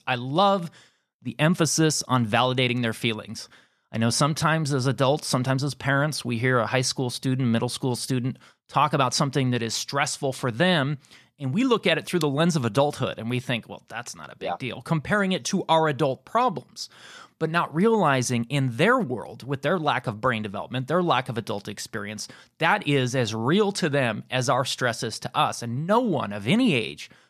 i love the emphasis on validating their feelings I know sometimes as adults, sometimes as parents, we hear a high school student, middle school student talk about something that is stressful for them. And we look at it through the lens of adulthood and we think, well, that's not a big yeah. deal, comparing it to our adult problems, but not realizing in their world with their lack of brain development, their lack of adult experience, that is as real to them as our stresses to us. And no one of any age